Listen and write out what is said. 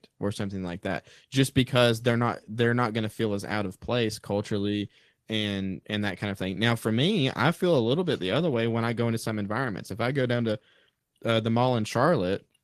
or something like that. Just because they're not they're not going to feel as out of place culturally and and that kind of thing. Now, for me, I feel a little bit the other way when I go into some environments. If I go down to uh, the mall in Charlotte,